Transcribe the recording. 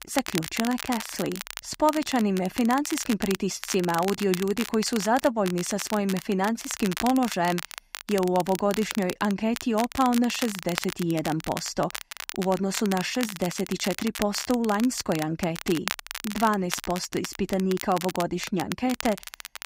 zaključila Kasli. S povećanim financijskim pritiscima udio ljudi koji su zadovoljni sa svojim financijskim položajem je u ovogodišnjoj anketi opao na 61%, u odnosu na 64% u lanjskoj anketi. 12% ispitanika ovogodišnje ankete